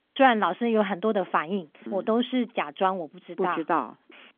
？”虽然老师有很多的反应，我都是假装我不知道、嗯。不知道